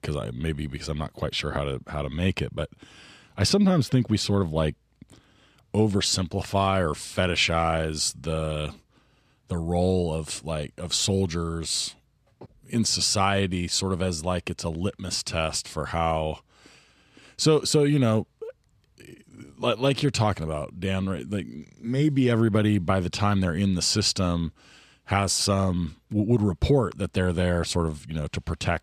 cause i maybe because i'm not quite sure how to how to make it but i sometimes think we sort of like oversimplify or fetishize the the role of like of soldiers in society, sort of as like it's a litmus test for how. So so you know, like you're talking about Dan, right? Like maybe everybody by the time they're in the system has some would report that they're there, sort of you know to